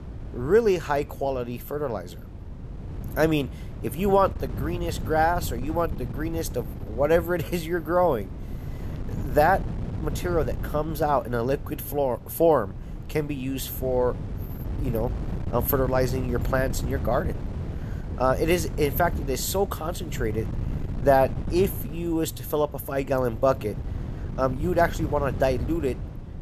Really high quality fertilizer. I mean, if you want the greenest grass or you want the greenest of whatever it is you're growing that material that comes out in a liquid flor- form can be used for you know uh, fertilizing your plants in your garden uh, it is in fact it is so concentrated that if you was to fill up a five gallon bucket um, you would actually want to dilute it